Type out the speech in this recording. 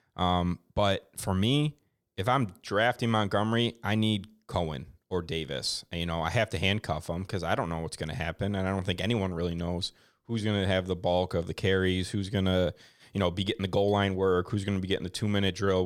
Um, but for me. If I'm drafting Montgomery, I need Cohen or Davis. And, you know, I have to handcuff them because I don't know what's going to happen, and I don't think anyone really knows who's going to have the bulk of the carries, who's going to, you know, be getting the goal line work, who's going to be getting the two minute drill